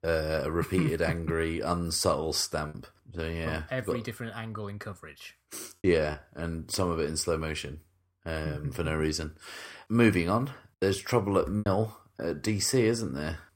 a repeated angry, unsubtle stamp. So, yeah. Well, every but, different angle in coverage. Yeah, and some of it in slow motion um, mm-hmm. for no reason. Moving on, there's Trouble at Mill. Uh, dc isn't there